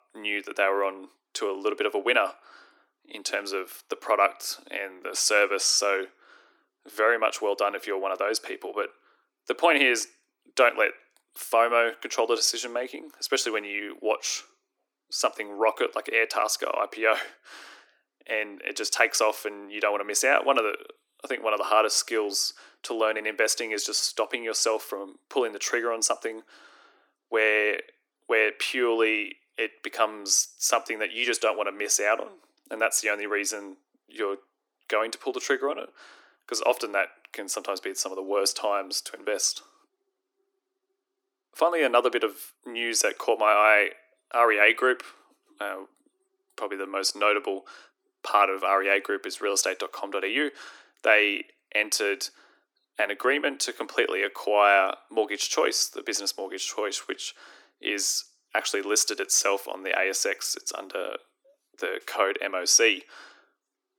knew that they were on to a little bit of a winner in terms of the product and the service. So very much well done if you're one of those people. But the point here is don't let FOMO control the decision making, especially when you watch something rocket like AirTasker IPO and it just takes off, and you don't want to miss out. One of the I think one of the hardest skills to learn in investing is just stopping yourself from pulling the trigger on something where, where purely it becomes something that you just don't want to miss out on and that's the only reason you're going to pull the trigger on it because often that can sometimes be some of the worst times to invest finally another bit of news that caught my eye rea group uh, probably the most notable part of rea group is realestate.com.au they entered an agreement to completely acquire Mortgage Choice, the business Mortgage Choice, which is actually listed itself on the ASX. It's under the code MOC.